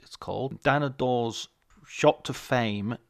it's called. Diana Dawes shot to fame